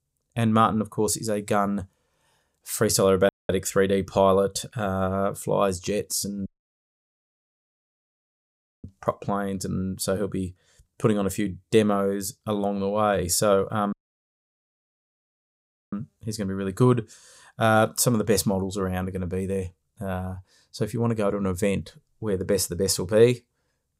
and Martin, of course, is a gun, freestyle aerobatic 3D pilot. Uh, flies jets and prop planes, and so he'll be putting on a few demos along the way. So, um, he's going to be really good. Uh, some of the best models around are going to be there. Uh, so if you want to go to an event where the best of the best will be,